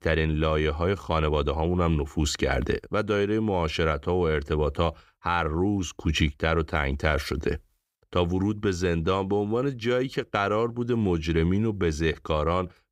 لایه های خانواده هم نفوذ کرده و دایره معاشرت ها و ارتباط ها هر روز کوچیکتر و تنگتر شده تا ورود به زندان به عنوان جایی که قرار بود مجرمین و بزهکاران